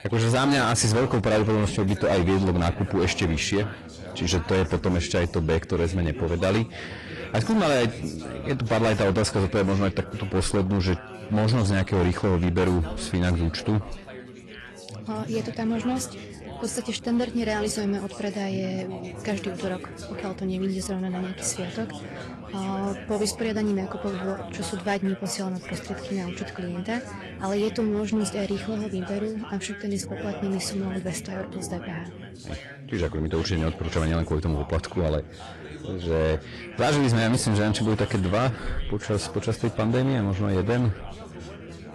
Akože za mňa asi s veľkou pravdepodobnosťou by to aj viedlo k nákupu ešte vyššie. Čiže to je potom ešte aj to B, ktoré sme nepovedali. A skupiam, ale aj, je tu padla aj tá otázka, za je možno aj takúto poslednú, že možnosť nejakého rýchleho výberu svinak z účtu. Je tu tá možnosť. V podstate štandardne realizujeme odpredaje každý útorok, pokiaľ to nevyjde zrovna na nejaký sviatok. Po vysporiadaní nákupov, čo sú dva dní, posielame prostriedky na účet klienta, ale je tu možnosť aj rýchleho výberu, avšak ten je spoplatnený sumou 200 eur plus DPH. Hey. Čiže akože mi to určite neodporúčame nielen kvôli tomu poplatku, ale že zažili sme, ja myslím, že Janči boli také dva počas, počas, tej pandémie, možno jeden.